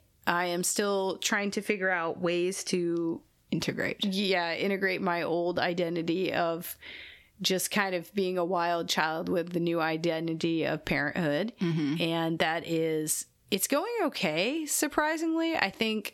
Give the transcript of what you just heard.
I am still trying to figure out ways to integrate. Yeah, integrate my old identity of just kind of being a wild child with the new identity of parenthood. Mm-hmm. And that is, it's going okay, surprisingly. I think.